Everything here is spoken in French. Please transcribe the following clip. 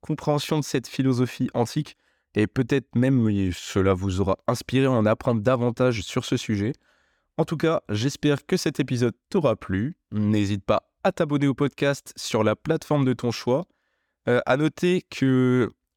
compréhension de cette philosophie antique et peut-être même oui, cela vous aura inspiré à en apprendre davantage sur ce sujet. En tout cas, j'espère que cet épisode t'aura plu. N'hésite pas à t'abonner au podcast sur la plateforme de ton choix. Euh, à noter que